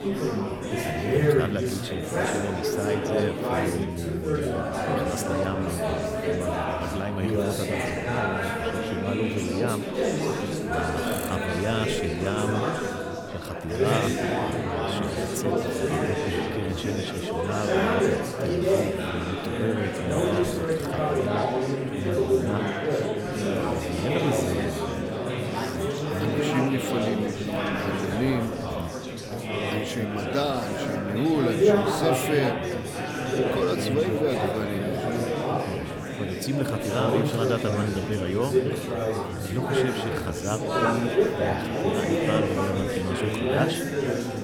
אני, אני חייב להגיד שמי שלא ניסה את זה, אפילו אם הוא אה, נכנס לים אה, עם הרגליים היחפות עד הברכיים, וחושב שמה לו לא ולים, החוויה של ים, של חתירה, אה, של לצאת בבוקר עם קרן שמש ראשונה ולראות את תל אביב מתעוררת מהים, זאת חוויה מדהימה. מעבר לזה, זה... אנשים נפעלים משם מעניינים. נכון. אנשי מדע, אנשי ניהול, אנשי ספר, מכל הצבעים והגוונים יש שם. נכון, נכון, יוצאים לחתירה ואי אפשר לדעת על מה נדבר היום. נכון. אני לא חושב שחזרתי מחתירה אי פעם ולא למדתי משהו חדש.